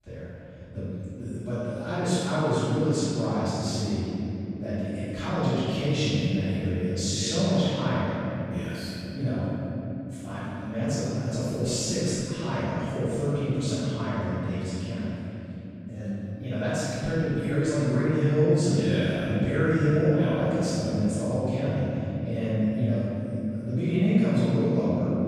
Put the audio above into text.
there. The, the but the, I just—I was really surprised to see that the college education in that area is yeah. so much higher. Yes. You know. Five percent. I mean, that's a that's a full sixth higher, a full thirteen percent higher than Davidson County, and you know that's compared to areas like Green Hills and yeah. and Berry Hill yeah. and all that good stuff. I mean, it's the whole county, and you know the median income's a little lower.